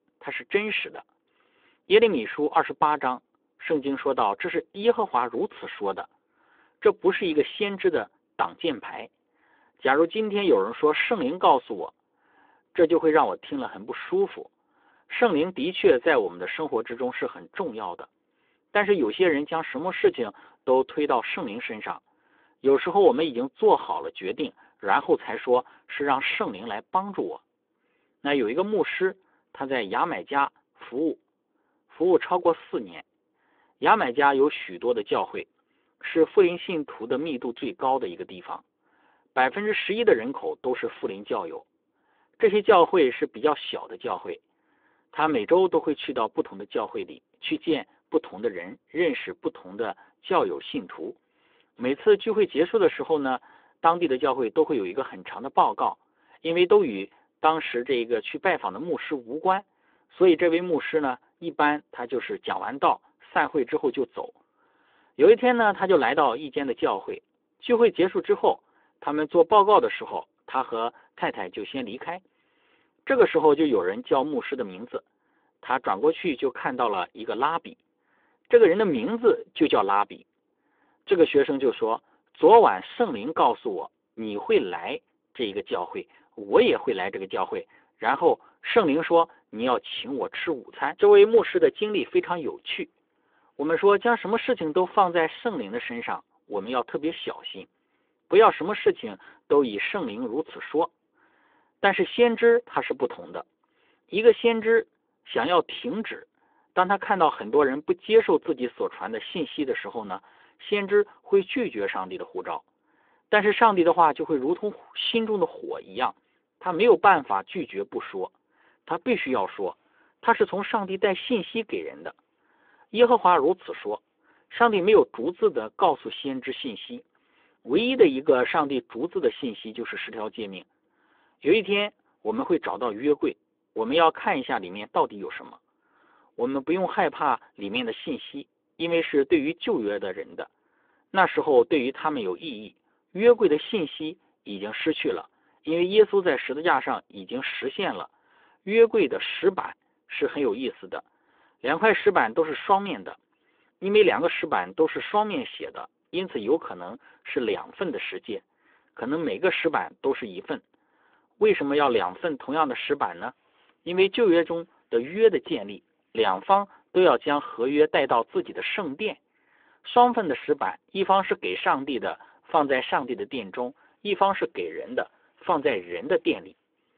，它是真实的。耶利米书二十八章，圣经说到这是耶和华如此说的。这不是一个先知的挡箭牌。假如今天有人说圣灵告诉我，这就会让我听了很不舒服。圣灵的确在我们的生活之中是很重要的，但是有些人将什么事情都推到圣灵身上。有时候我们已经做好了决定，然后才说是让圣灵来帮助我。那有一个牧师，他在牙买加服务，服务超过四年。牙买加有许多的教会，是富林信徒的密度最高的一个地方。百分之十一的人口都是富林教友，这些教会是比较小的教会。他每周都会去到不同的教会里去见不同的人，认识不同的教友信徒。每次聚会结束的时候呢，当地的教会都会有一个很长的报告，因为都与当时这个去拜访的牧师无关，所以这位牧师呢，一般他就是讲完道散会之后就走。有一天呢，他就来到一间的教会，聚会结束之后。他们做报告的时候，他和太太就先离开。这个时候，就有人叫牧师的名字，他转过去就看到了一个拉比，这个人的名字就叫拉比。这个学生就说：“昨晚圣灵告诉我你会来这一个教会，我也会来这个教会。”然后圣灵说：“你要请我吃午餐。”这位牧师的经历非常有趣。我们说，将什么事情都放在圣灵的身上，我们要特别小心。不要什么事情都以圣灵如此说，但是先知他是不同的。一个先知想要停止，当他看到很多人不接受自己所传的信息的时候呢？先知会拒绝上帝的呼召，但是上帝的话就会如同心中的火一样，他没有办法拒绝不说，他必须要说，他是从上帝带信息给人的。耶和华如此说，上帝没有逐字的告诉先知信息。唯一的一个上帝逐字的信息就是十条诫命。有一天我们会找到约柜，我们要看一下里面到底有什么。我们不用害怕里面的信息，因为是对于旧约的人的，那时候对于他们有意义。约柜的信息已经失去了，因为耶稣在十字架上已经实现了。约柜的石板是很有意思的，两块石板都是双面的，因为两个石板都是双面写的。因此，有可能是两份的时界，可能每个石板都是一份。为什么要两份同样的石板呢？因为旧约中的约的建立，两方都要将合约带到自己的圣殿。双份的石板，一方是给上帝的，放在上帝的殿中；一方是给人的，放在人的殿里